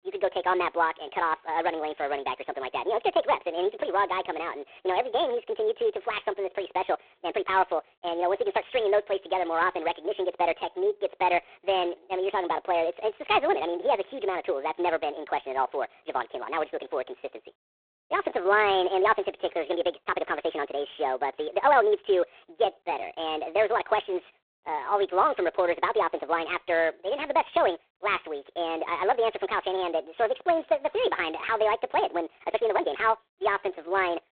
you could go take on that block and cut off a running lane for a running back or something like that. And you know it's going to take reps, and, and he's a pretty raw guy coming out. And you know every game he's continued to to flash something that's pretty special and pretty powerful. And you know once he can start stringing those plays together more often, recognition gets better, technique gets better. Then I mean you're talking about a player. It's it's the sky's the limit. I mean he has a huge amount of tools. That's never been in question at all for Javon Kinlaw. Now we're just looking for consistency the offensive line and the offense in particular is going to be a big topic of conversation on today's show but the, the ol needs to get better and there was a lot of questions uh, all week long from reporters about the offensive line after they didn't have the best showing last week and i, I love the answer from kyle shanahan that sort of explains the, the theory behind how they like to play it when especially in the run game how the offensive line